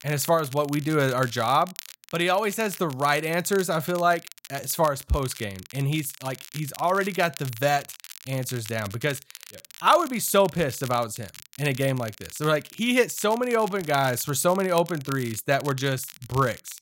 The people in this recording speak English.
and as far as what we do at our job but he always has the right answers i feel like as far as post game and he's like he's already got the vet answers down because yep. i would be so pissed if i was him in a game like this they're so, like he hit so many open guys for so many open threes that were just bricks